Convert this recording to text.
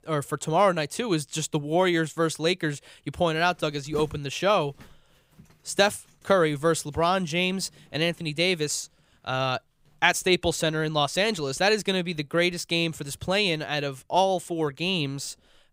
or for tomorrow night, too, is just the Warriors versus Lakers. You pointed out, Doug, as you opened the show Steph Curry versus LeBron James and Anthony Davis uh, at Staples Center in Los Angeles. That is going to be the greatest game for this play in out of all four games.